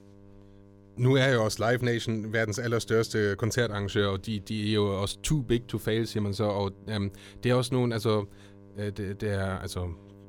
Nu er jo også Live Nation verdens allerstørste koncertarrangør, og de, de er jo også too big to fail, siger man så. Og øhm, det er også nogen, altså, øh, altså